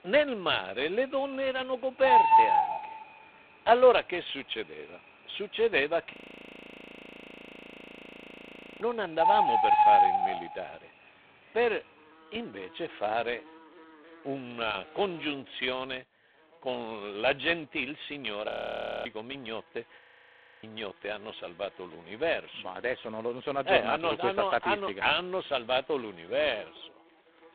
nel mare le donne erano coperte anche. Allora che succedeva? Succedeva che non andavamo per fare il militare per. Invece, fare una congiunzione con la gentil Signora, dico mignotte, mignotte hanno salvato l'universo. Ma adesso non, lo, non sono aggiornato. Eh, hanno, su questa hanno, statistica hanno, hanno salvato l'universo.